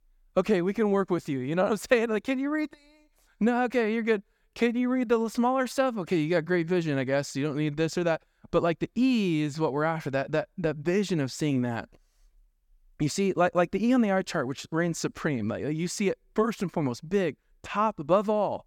Okay, we can work with you. You know what I'm saying? Like, can you read the E? No, okay, you're good. Can you read the smaller stuff? Okay, you got great vision, I guess. You don't need this or that. But like the E is what we're after that that, that vision of seeing that. You see, like, like the E on the eye chart, which reigns supreme, like, you see it first and foremost, big, top, above all.